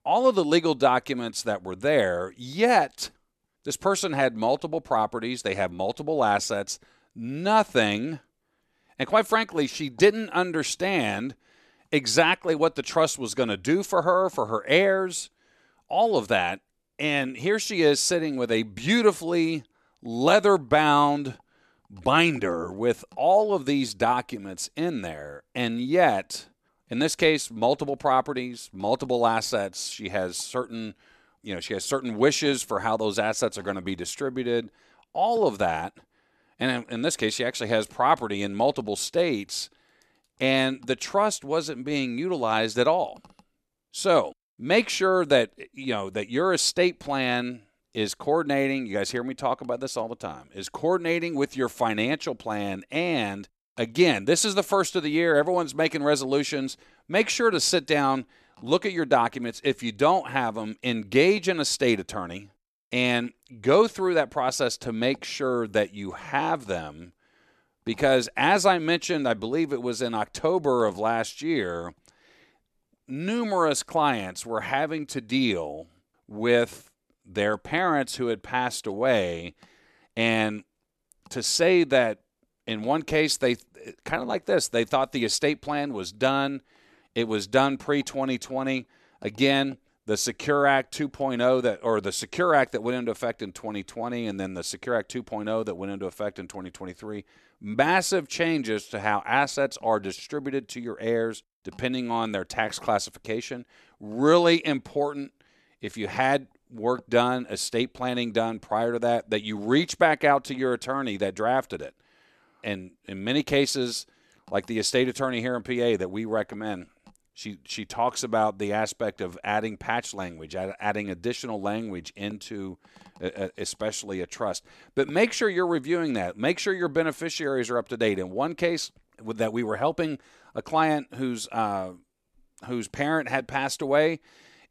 all of the legal documents that were there. Yet this person had multiple properties; they have multiple assets. Nothing. And quite frankly she didn't understand exactly what the trust was going to do for her for her heirs all of that and here she is sitting with a beautifully leather-bound binder with all of these documents in there and yet in this case multiple properties multiple assets she has certain you know she has certain wishes for how those assets are going to be distributed all of that and in this case she actually has property in multiple states and the trust wasn't being utilized at all so make sure that you know that your estate plan is coordinating you guys hear me talk about this all the time is coordinating with your financial plan and again this is the first of the year everyone's making resolutions make sure to sit down look at your documents if you don't have them engage an estate attorney and go through that process to make sure that you have them. Because, as I mentioned, I believe it was in October of last year, numerous clients were having to deal with their parents who had passed away. And to say that in one case, they kind of like this they thought the estate plan was done, it was done pre 2020, again the Secure Act 2.0 that or the Secure Act that went into effect in 2020 and then the Secure Act 2.0 that went into effect in 2023 massive changes to how assets are distributed to your heirs depending on their tax classification really important if you had work done estate planning done prior to that that you reach back out to your attorney that drafted it and in many cases like the estate attorney here in PA that we recommend she, she talks about the aspect of adding patch language ad, adding additional language into a, a, especially a trust but make sure you're reviewing that make sure your beneficiaries are up to date in one case that we were helping a client whose, uh, whose parent had passed away